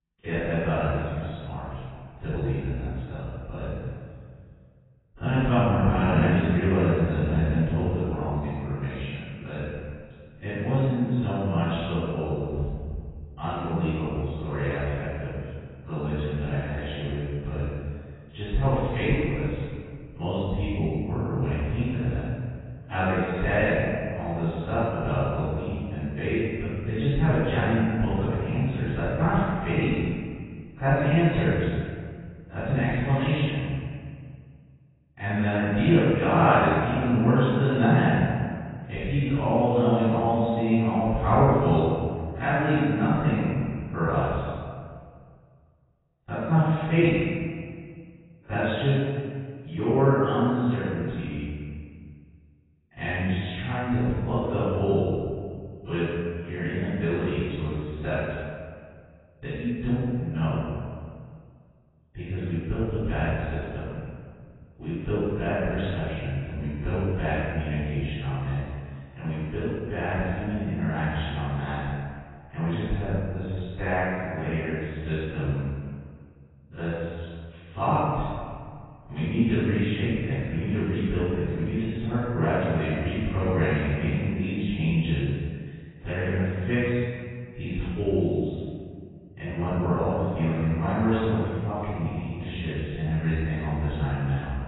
guess i thought i was too smart to believe in that stuff but then i thought more about it and i just realized that i'd been told the wrong information that it wasn't so much the whole unbelievable story aspect of religion that i had issue with but just how faithless most people were when it came to that how they said all this stuff about belief and faith, but they just have a giant book of answers. That's not faith. That's answers. That's an explanation. And the idea of God is even worse than that. If He's all knowing, all seeing, all powerful, that leaves nothing for us. That's not faith. That's just your uncertainty and just trying to plug the hole with your inability to accept that you don't know because we've built a bad system we've built bad perceptions and we've built bad communication on it and we've built bad human interaction on that and we just have this stacked layered system that's fucked we need to reshape things, we need to rebuild things. We need to start gradually reprogramming and making these changes that are going to fix these holes and what we're all feeling and why we're so fucking anxious and everything all the time now.